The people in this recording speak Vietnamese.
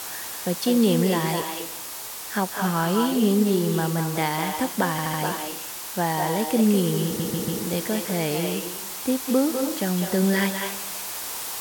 và chiêm nghiệm lại học hỏi những gì mà mình đã thất bại và lấy kinh nghiệm để có thể tiếp bước trong tương lai